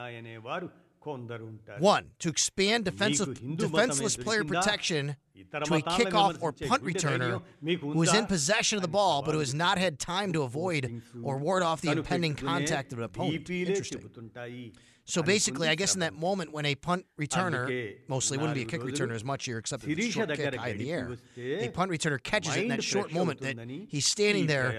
One to expand defensive defenseless player protection to a kickoff or punt returner who is in possession of the ball but who has not had time to avoid or ward off the impending contact of an opponent interesting so basically i guess in that moment when a punt returner mostly wouldn't be a kick returner as much here except if it's short kick high in the air a punt returner catches it in that short moment that he's standing there